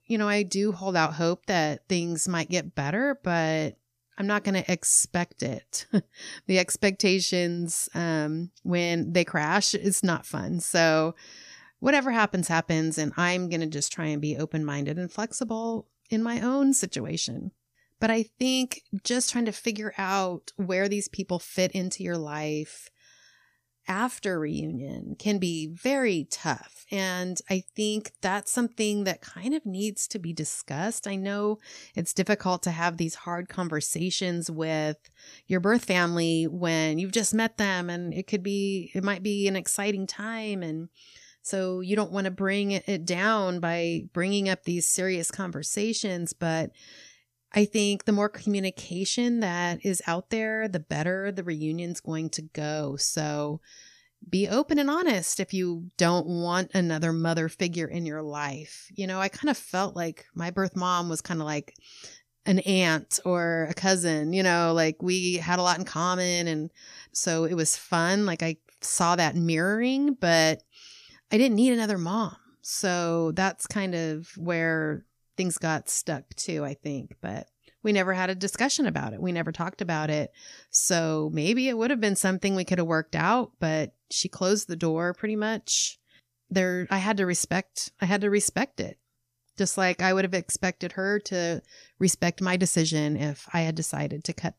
you know, I do hold out hope that things might get better, but I'm not going to expect it. the expectations um, when they crash is not fun. So, whatever happens, happens. And I'm going to just try and be open minded and flexible in my own situation. But I think just trying to figure out where these people fit into your life. After reunion can be very tough. And I think that's something that kind of needs to be discussed. I know it's difficult to have these hard conversations with your birth family when you've just met them and it could be, it might be an exciting time. And so you don't want to bring it down by bringing up these serious conversations. But I think the more communication that is out there, the better the reunion's going to go. So be open and honest if you don't want another mother figure in your life. You know, I kind of felt like my birth mom was kind of like an aunt or a cousin, you know, like we had a lot in common and so it was fun like I saw that mirroring, but I didn't need another mom. So that's kind of where things got stuck too I think but we never had a discussion about it we never talked about it so maybe it would have been something we could have worked out but she closed the door pretty much there I had to respect I had to respect it just like I would have expected her to respect my decision if I had decided to cut